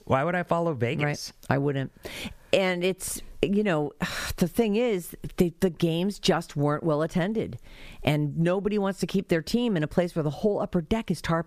Why would I follow Vegas?" Right. I wouldn't. And it's you know, the thing is, the, the games just weren't well attended, and nobody wants to keep their team in a place where the whole upper deck is